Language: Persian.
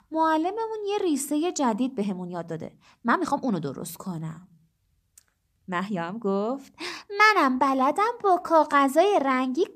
معلممون یه ریسه جدید به همون یاد داده من میخوام اونو درست کنم محیام گفت منم بلدم با کاغذای رنگی